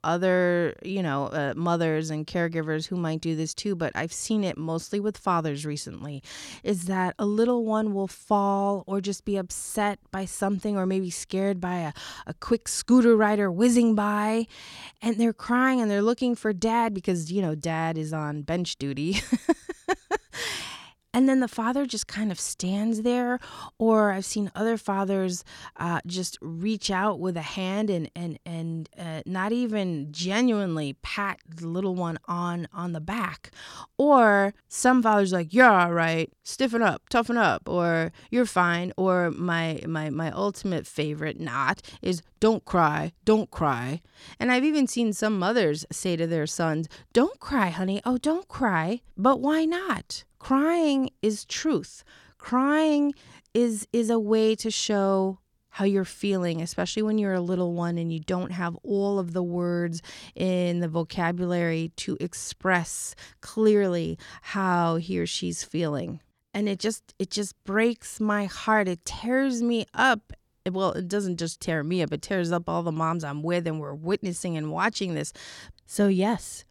other, you know, uh, mothers and caregivers who might do this too. But I've seen it mostly with fathers recently is that a little one will fall or just be upset by something, or maybe scared by a, a quick scooter rider whizzing by, and they're crying and they're looking for dad because, you know, dad is on bench duty. and then the father just kind of stands there or i've seen other fathers uh, just reach out with a hand and, and, and uh, not even genuinely pat the little one on on the back or some fathers like you're all right stiffen up toughen up or you're fine or my, my, my ultimate favorite not is don't cry don't cry and i've even seen some mothers say to their sons don't cry honey oh don't cry but why not Crying is truth. Crying is is a way to show how you're feeling, especially when you're a little one and you don't have all of the words in the vocabulary to express clearly how he or she's feeling. And it just it just breaks my heart. It tears me up. Well, it doesn't just tear me up, it tears up all the moms I'm with and we're witnessing and watching this. So yes